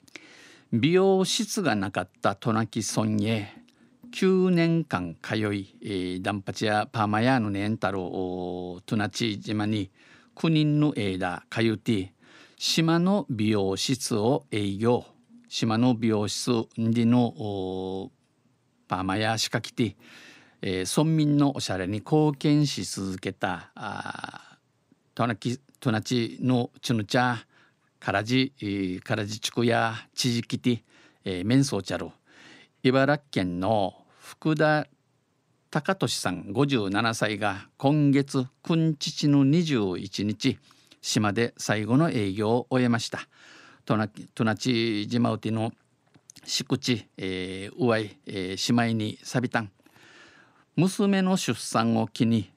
美容室がなかったトナキ村へ9年間通い、えー、ダンパチやパーマヤーのネ、ね、たタロトナチ島に9人の間通って島の美容室を営業。島の美容室にのおーパーマーや仕カキテ村民のおしゃれに貢献し続けたトナチのチヌチャからじちく、えー、やちじきティ、えー、メンソーチャル茨城県の福田貴利さん57歳が今月くんちちぬ21日島で最後の営業を終えました。トナ,トナチジマウティのシクチウワイしまいにさびたん娘の出産を機に